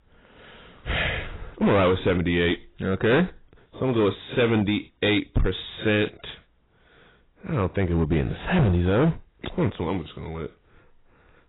I'm going to ride with 78. Okay. So I'm going to go with 78%. I don't think it would be in the 70s, though. I'm just going with it.